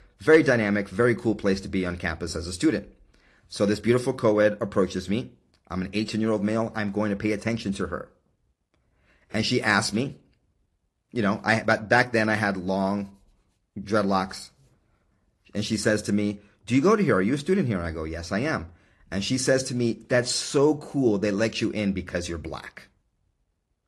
very dynamic very cool place to be on campus as a student so this beautiful co-ed approaches me i'm an 18 year old male i'm going to pay attention to her and she asks me you know i but back then i had long dreadlocks and she says to me do you go to here are you a student here and i go yes i am and she says to me, That's so cool, they let you in because you're black.